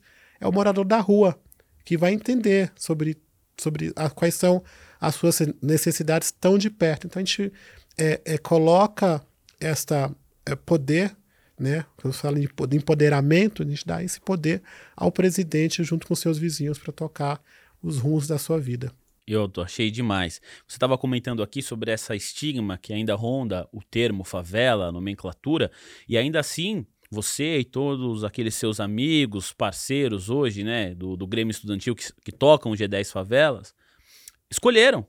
é o morador da rua que vai entender sobre sobre a, quais são as suas necessidades tão de perto então a gente é, é, coloca esta é, poder né? Quando você fala de empoderamento, a gente dá esse poder ao presidente junto com seus vizinhos para tocar os rumos da sua vida. Eu tô, achei demais. Você estava comentando aqui sobre essa estigma que ainda ronda o termo favela, nomenclatura, e ainda assim você e todos aqueles seus amigos, parceiros hoje né, do, do Grêmio Estudantil que, que tocam o G10 Favelas, escolheram